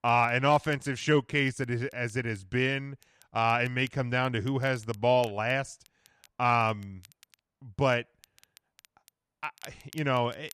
an offensive showcase as it has been. Uh, it may come down to who has the ball last. Um, but, I, you know,